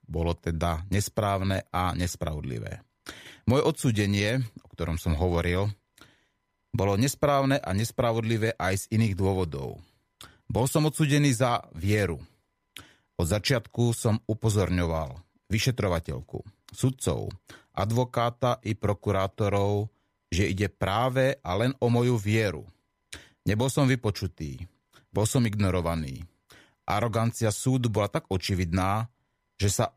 bolo teda nesprávne a nespravodlivé. Moje odsúdenie, o ktorom som hovoril, bolo nesprávne a nespravodlivé aj z iných dôvodov. Bol som odsúdený za vieru. Od začiatku som upozorňoval vyšetrovateľku, sudcov, advokáta i prokurátorov, že ide práve a len o moju vieru. Nebol som vypočutý, bol som ignorovaný. Arogancia súdu bola tak očividná, že sa